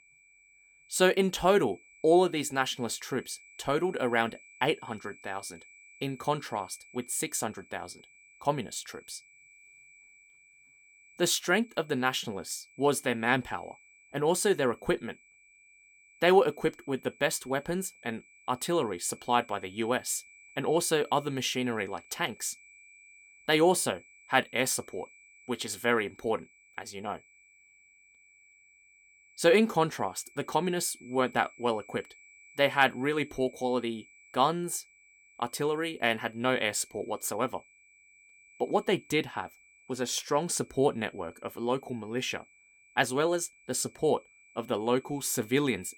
So, in total, all of these nationalist troops totaled around 800,000, in contrast with 600,000 communist troops. The strength of the nationalists was their manpower and also their equipment. They were equipped with the best weapons and artillery supplied by the US. And also other machinery like tanks. They also had air support, which is very important, as you know. So in contrast, the communists weren't that well equipped. They had really poor quality guns, artillery, and had no air support whatsoever. But what they did have was a strong support network of local militia, as well as the support of the local civilians